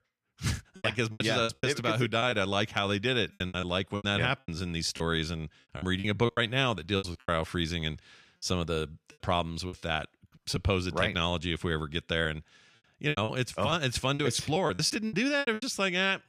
like as much yeah. as i was pissed it, it, about could, who died i like how they did it and i like when that yeah. happens in these stories and i'm reading a book right now that deals with cryo freezing and some of the the problems with that supposed right. technology if we ever get there and you know, it's fun oh, it's fun to explore. This didn't do that. It was just like eh,